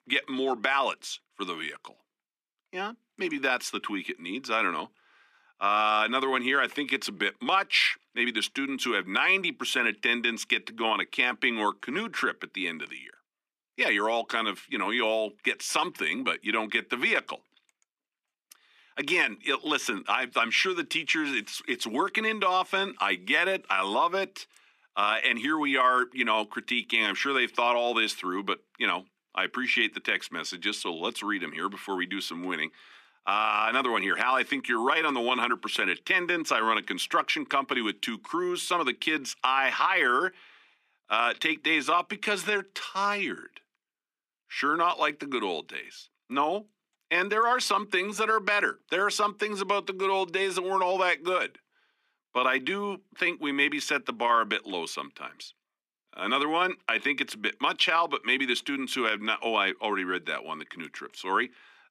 get more ballots for the vehicle. Yeah, maybe that's the tweak it needs. I don't know. Uh, another one here. I think it's a bit much. Maybe the students who have ninety percent attendance get to go on a camping or canoe trip at the end of the year. Yeah, you're all kind of you know you all get something, but you don't get the vehicle. Again, it, listen. I, I'm sure the teachers it's it's working in dolphin. I get it. I love it. Uh, and here we are. You know, critiquing. I'm sure they've thought all this through. But you know, I appreciate the text messages. So let's read them here before we do some winning. Uh, another one here, Hal. I think you're right on the 100% attendance. I run a construction company with two crews. Some of the kids I hire uh, take days off because they're tired. Sure, not like the good old days. No. And there are some things that are better. There are some things about the good old days that weren't all that good. But I do think we maybe set the bar a bit low sometimes. Another one, I think it's a bit much, Hal, but maybe the students who have not. Oh, I already read that one the canoe trip. Sorry